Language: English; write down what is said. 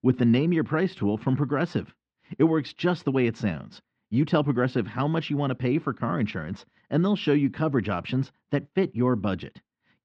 with the Name Your Price tool from Progressive. It works just the way it sounds. You tell Progressive how much you want to pay for car insurance, and they'll show you coverage options that fit your budget.